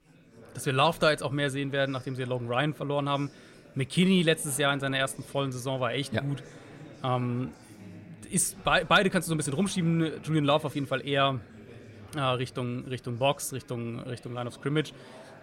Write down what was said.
dass wir Lauf da jetzt auch mehr sehen werden, nachdem sie Logan Ryan verloren haben. McKinney letztes Jahr in seiner ersten vollen Saison war echt ja. gut. Ähm, ist, be- beide kannst du so ein bisschen rumschieben. Julian Love auf jeden Fall eher. Richtung, Richtung Box, Richtung, Richtung Line-of-Scrimmage.